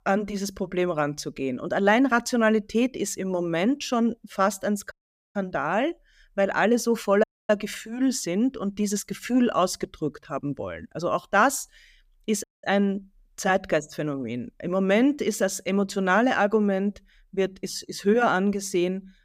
an dieses Problem ranzugehen und allein Rationalität ist im Moment schon fast ein Skandal, weil alle so voller Gefühl sind und dieses Gefühl ausgedrückt haben wollen. Also auch das ist ein Zeitgeistphänomen. Im Moment ist das emotionale Argument wird, ist, ist höher angesehen